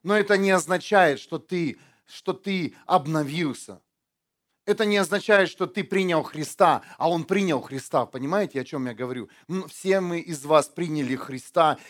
но это не означает, что ты что ты обновился. Это не означает, что ты принял Христа, а Он принял Христа. Понимаете, о чем я говорю? Ну, все мы из вас приняли Христа,